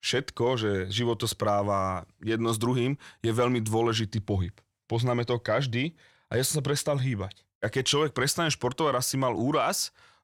všetko, že život to správa jedno s druhým, je veľmi dôležitý pohyb. Poznáme to každý a ja som sa prestal hýbať. A keď človek prestane športovať, raz si mal úraz,